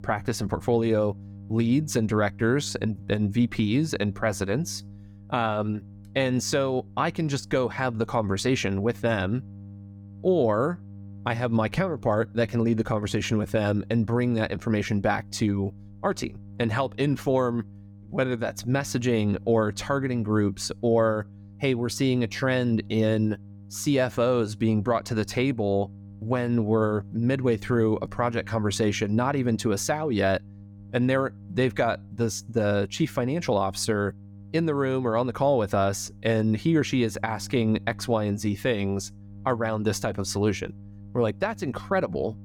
practice and portfolio leads and directors and, and VPs and presidents. Um, and so I can just go have the conversation with them, or I have my counterpart that can lead the conversation with them and bring that information back to our team and help inform whether that's messaging or targeting groups or, hey, we're seeing a trend in CFOs being brought to the table. When we're midway through a project conversation, not even to a sow yet, and they're, they've got this, the Chief Financial Officer in the room or on the call with us, and he or she is asking X, Y, and Z things around this type of solution. We're like, that's incredible